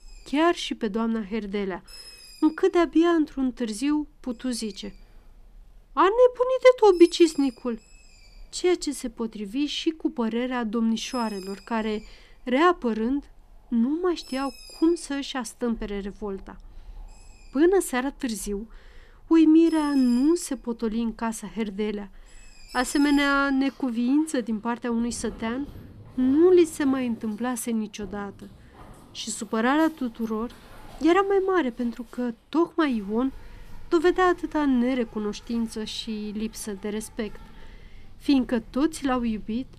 chiar și pe doamna Herdelea, încât de-abia într-un târziu putu zice A nebunit de tu, Ceea ce se potrivi și cu părerea domnișoarelor, care Reapărând, nu mai știau cum să își astâmpere revolta. Până seara târziu, uimirea nu se potoli în casa Herdelea. Asemenea necuviință din partea unui sătean nu li se mai întâmplase niciodată. Și supărarea tuturor era mai mare pentru că, tocmai Ion dovedea atâta nerecunoștință și lipsă de respect. Fiindcă toți l-au iubit,